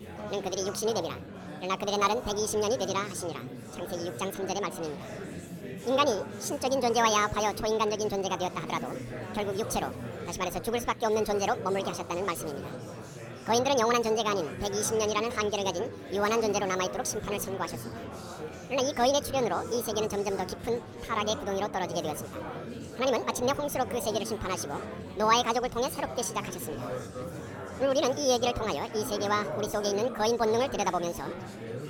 이는 그들이 육신이 됩니라. 그러나 그들의 날은 120년이 되리라 하시니라. 창세기 6장 3절의 말씀입니다. 인간이 신적인 존재와 야합하여 초인간적인 존재가 되었다 하더라도 결국 육체로 다시 말해서 죽을 수밖에 없는 존재로 머물게 하셨다는 말씀입니다. 거인들은 영원한 존재가 아닌 120년이라는 한계를 가진 유한한 존재로 남아 있도록 심판을 선고하셨습니다. 그러나 이 거인의 출현으로 이 세계는 점점 더 깊은 타락의 구덩이로 떨어지게 되었습니다. 하나님은 마침내 홍수로 그 세계를 심판하시고 노아의 가족을 통해 새롭게 시작하셨습니다. 오늘 우리는 이 이야기를 통하여 이 세계와 우리 속에 있는 거인 본능을 들여다보면서